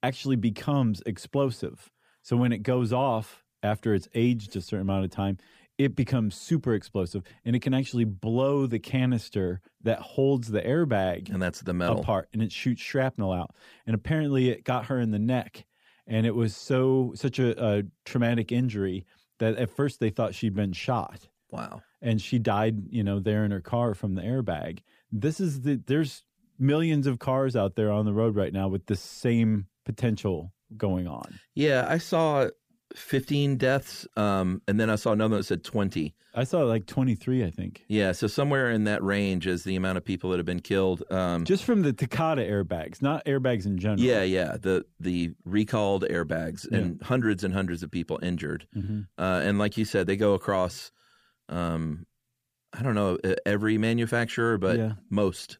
actually becomes explosive. So when it goes off after it's aged a certain amount of time, it becomes super explosive and it can actually blow the canister that holds the airbag and that's the part and it shoots shrapnel out and apparently it got her in the neck and it was so such a, a traumatic injury that at first they thought she'd been shot wow and she died you know there in her car from the airbag this is the there's millions of cars out there on the road right now with the same potential going on yeah i saw Fifteen deaths, um, and then I saw another one that said twenty. I saw like twenty three, I think. Yeah, so somewhere in that range is the amount of people that have been killed um, just from the Takata airbags, not airbags in general. Yeah, yeah, the the recalled airbags and yeah. hundreds and hundreds of people injured, mm-hmm. uh, and like you said, they go across. Um, I don't know every manufacturer, but yeah. most.